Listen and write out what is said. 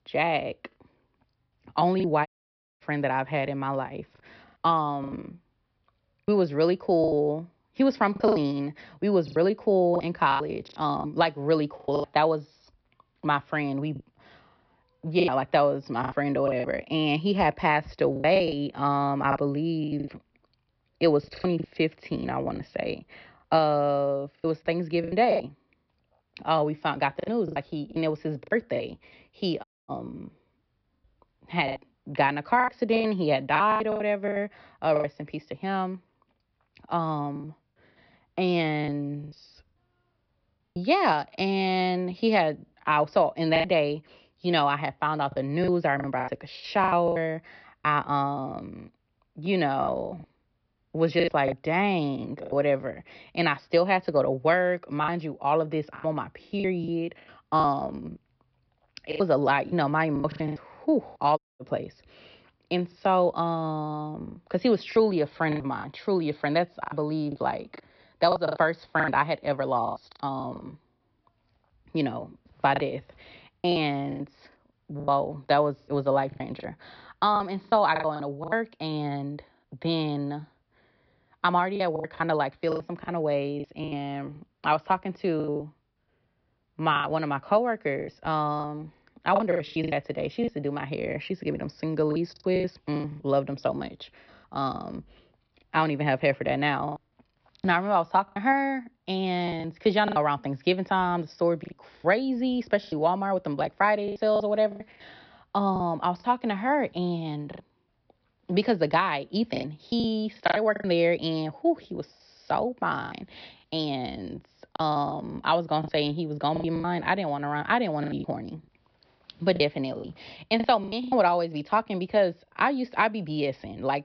jack only white friend that i've had in my life um we was really cool he was from Colleen. We was really cool in college, um, like really cool. Like that was my friend. We, yeah, like that was my friend or whatever. And he had passed away. Um, I believe it was twenty fifteen. I want to say, of it was Thanksgiving Day. Oh, uh, we found got the news. Like he and it was his birthday. He um had gotten a car accident. He had died or whatever. Uh, rest in peace to him. Um. And yeah, and he had I also in that day, you know, I had found out the news. I remember I took a shower. I um, you know, was just like dang or whatever. And I still had to go to work. Mind you, all of this, I'm on my period. Um, it was a lot, you know, my emotions who all the place. And so, um, because he was truly a friend of mine, truly a friend. That's I believe like that was the first friend I had ever lost, um, you know, by death. And whoa, that was it was a life changer. Um, and so I go into work and then I'm already at work, kind of like feeling some kind of ways. And I was talking to my one of my coworkers. Um, I wonder where she's at today. She used to do my hair, she used to give me them singleese twists. Mm, loved them so much. Um, I don't even have hair for that now. And i remember i was talking to her and because y'all know around thanksgiving time the store would be crazy especially walmart with them black friday sales or whatever um i was talking to her and because the guy ethan he started working there and who he was so fine and um i was gonna say he was gonna be mine i didn't want to run i didn't want to be corny but definitely. And so me and him would always be talking because I used I'd be BSing.